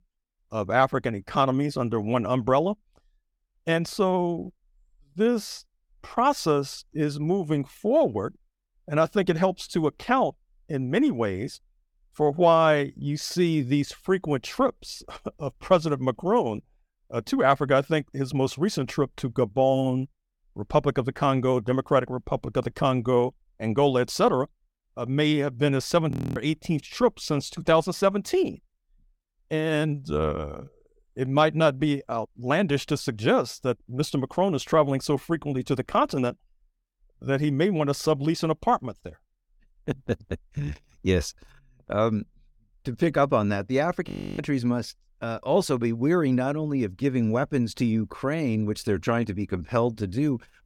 of African economies under one umbrella. And so this process is moving forward and i think it helps to account in many ways for why you see these frequent trips of president macron uh, to africa i think his most recent trip to gabon republic of the congo democratic republic of the congo angola etc uh, may have been his or 18th trip since 2017 and uh, it might not be outlandish to suggest that Mr. Macron is traveling so frequently to the continent that he may want to sublease an apartment there. yes. Um, to pick up on that, the African countries must. Uh, also, be weary not only of giving weapons to Ukraine, which they're trying to be compelled to do,